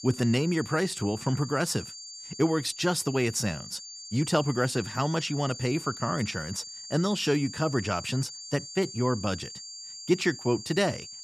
with the Name Your Price tool from Progressive. It works just the way it sounds. You tell Progressive how much you want to pay for car insurance, and they'll show you coverage options that fit your budget. Get your quote today